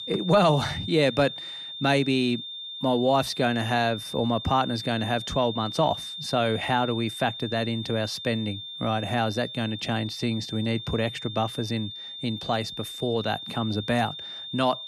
it, well yeah but maybe my wife's going to have or my partner's going to have 12 months off so how do we factor that into our spending right how is that going to change things do we need to put extra buffers in, in place before that comes about not